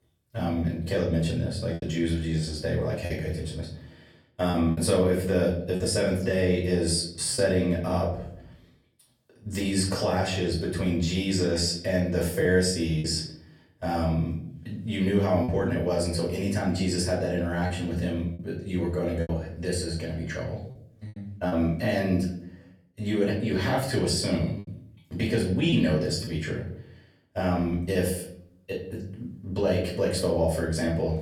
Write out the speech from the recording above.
Um, and Caleb mentioned this, like the Jews of Jesus' day were like, Hey, pay attention to this. Um, and so if the, if the seventh day is setting up these clashes between Jesus and the Pharisees, um, you knew how important it was. And so anytime Jesus had that interaction with him, you were going to go, this is going to be trouble. Mm-hmm. Um, and you would, you have to assume because we know this to be true. Um, if Blake, Blake Stovall, for example,